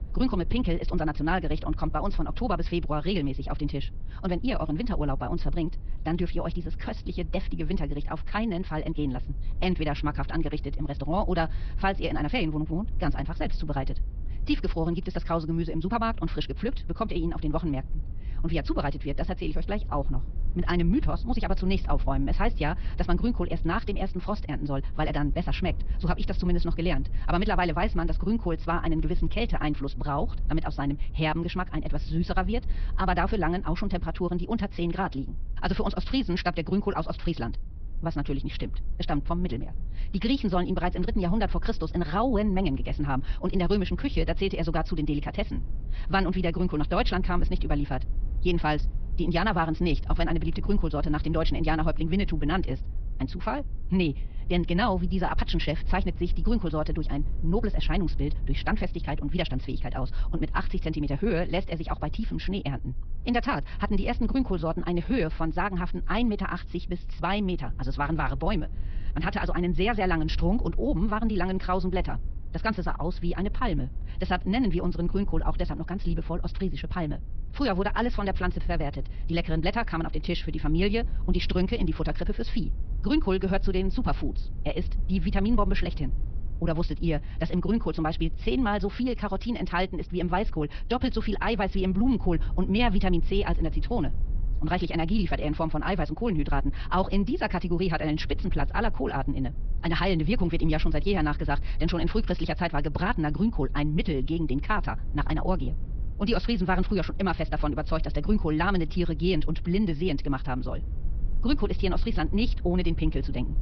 Grünkohl mit Pinkel ist unser Nationalgericht und kommt bei uns von Oktober bis Februar regelmäßig auf den Tisch. Und wenn ihr euren Winterurlaub bei uns verbringt, dann dürft ihr euch dieses köstliche, deftige Wintergericht auf keinen Fall entgehen lassen. Entweder schmackhaft angerichtet im Restaurant oder, falls ihr in einer Ferienwohnung wohnt, ganz einfach selbst zubereitet. Tiefgefroren gibt es das krause Gemüse im Supermarkt und frisch gepflückt bekommt ihr ihn auf den Wochenmärkten. Und wie er zubereitet wird, das erzähle ich euch gleich auch noch. Mit einem Mythos muss ich aber zunächst aufräumen. Es heißt ja, dass man Grünkohl erst nach dem ersten Frost ernten soll, weil er dann besser schmeckt. So habe ich das zumindest noch gelernt. Aber mittlerweile weiß man, dass Grünkohl zwar einen gewissen Kälteeinfluss braucht, damit aus seinem herben Geschmack ein etwas süßerer wird, aber dafür langen auch schon Temperaturen, die unter zehn Grad liegen. Also für uns Ostfriesen stammt der Grünkohl aus Ostfriesland. Was natürlich nicht stimmt. Er stammt vom Mittelmeer. Die Griechen sollen ihn bereits im dritten Jahrhundert vor Christus in rauen Mengen gegessen haben. Und in der römischen Küche, da zählte er sogar zu den Delikatessen. Wann und wie der Grünkohl nach Deutschland kam, ist nicht überliefert. Jedenfalls, die Indianer waren's nicht, auch wenn eine beliebte Grünkohlsorte nach dem deutschen Indianerhäuptling Winnetou benannt ist. Ein Zufall? Nee. Denn genau wie dieser Apachenchef zeichnet sich die Grünkohlsorte durch ein nobles Erscheinungsbild, durch Standfestigkeit und Widerstandsfähigkeit aus. Und mit 80 Zentimeter Höhe lässt er sich auch bei tiefem Schnee ernten. In der Tat hatten die ersten Grünkohlsorten eine Höhe von sagenhaften 1,80 Meter bis 2 Meter. Also es waren wahre Bäume. Man hatte also einen sehr, sehr langen Strunk und oben waren die langen, krausen Blätter. Das Ganze sah aus wie eine Palme. Deshalb nennen wir unseren Grünkohl auch deshalb noch ganz liebevoll ostfriesische Palme. Früher wurde alles von der Pflanze verwertet. Die leckeren Blätter kamen auf den Tisch für die Familie und die Strünke in die Futterkrippe fürs Vieh. Grünkohl gehört zu den Superfoods. Er ist die Vitaminbombe schlechthin. Oder wusstet ihr, dass im Grünkohl zum Beispiel zehnmal so viel Karotin enthalten ist wie im Weißkohl, doppelt so viel Eiweiß wie im Blumenkohl und mehr Vitamin C als in der Zitrone? Und reichlich Energie liefert er in Form von Eiweiß und Kohlenhydraten. Auch in dieser Kategorie hat er den Spitzenplatz aller Kohlarten inne. Eine heilende Wirkung wird ihm ja schon seit jeher nachgesagt, denn schon in frühchristlicher Zeit war gebratener Grünkohl ein Mittel gegen den Kater nach einer Orgie. Und die Ostfriesen waren früher schon immer fest davon überzeugt, dass der Grünkohl lahmende Tiere gehend und blinde sehend gemacht haben soll. Grünkohl ist hier in Ostfriesland nicht ohne den Pinkel zu denken.